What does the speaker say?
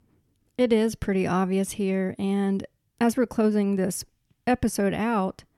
It is pretty obvious here, and as we're closing this episode out,